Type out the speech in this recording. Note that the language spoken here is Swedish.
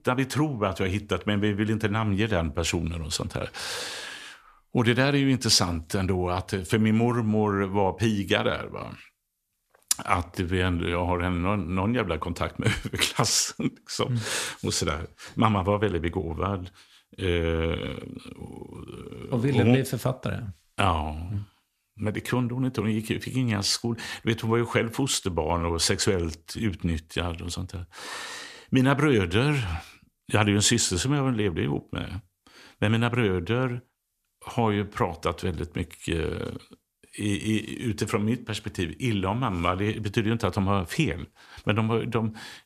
Vi tror att vi har hittat, men vi vill inte namnge den personen. och Och sånt här. Och det där är ju intressant ändå. Att för min mormor var piga där. Va? Att jag har någon jävla kontakt med överklassen. Liksom. Mm. Och sådär. Mamma var väldigt begåvad. Eh, och, och ville och hon... bli författare? Ja. Mm. Men det kunde hon inte. Hon, gick, fick inga du vet, hon var ju själv fosterbarn och sexuellt utnyttjad. och sånt där. Mina bröder, jag hade ju en syster som jag levde ihop med. Men mina bröder har ju pratat väldigt mycket. Eh, i, i, utifrån mitt perspektiv, illa om mamma, det betyder ju inte att de har fel. Men de, de,